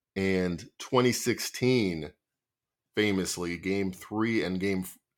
and 2016 famously game 3 and game